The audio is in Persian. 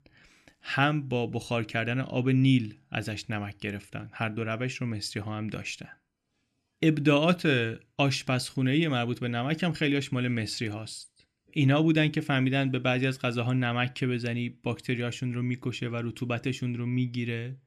هم با بخار کردن آب نیل ازش نمک گرفتن هر دو روش رو مصری ها هم داشتن ابداعات آشپزخونه مربوط به نمک هم خیلی مال مصری هاست اینا بودن که فهمیدن به بعضی از غذاها نمک که بزنی باکتریاشون رو میکشه و رطوبتشون رو میگیره